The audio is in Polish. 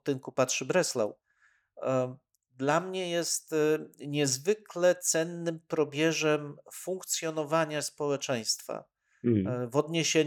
patrzy Breslau. Um, dla mnie jest niezwykle cennym probierzem funkcjonowania społeczeństwa w